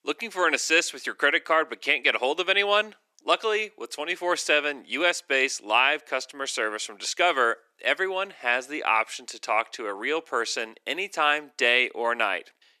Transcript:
Looking for an assist with your credit card but can't get a hold of anyone? Luckily, with 24 7 US based live customer service from Discover, everyone has the option to talk to a real person anytime, day or night.